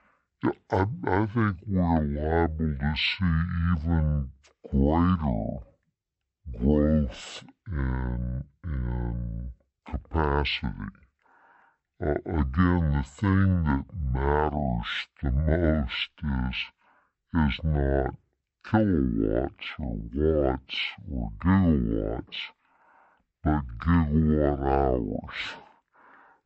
I, I think we're liable to see even greater growth in in capacity. Uh, again, the thing that matters the most is is not kilowatts or watts or gigawatts, but gigawatt hours.